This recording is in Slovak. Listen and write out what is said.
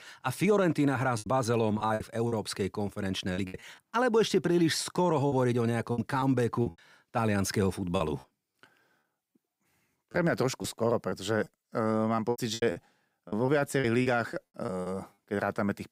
a Fiorentina hrá s Bazelom aj v Európskej konferenčnej lige. Alebo ešte príliš skoro hovoriť o nejakom comebacku talianského futbalu. Pre mňa trošku skoro, pretože uh, mám pocit, že vo viacerých lígach, uh, keď rátame tých